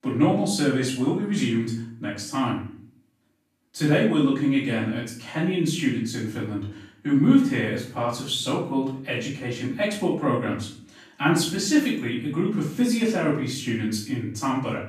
but normal service will be resumed next time. Today, we're looking again at Kenyan students in Finland who moved here as part of so called education export programmes, and specifically a group of physiotherapy students in Tampere.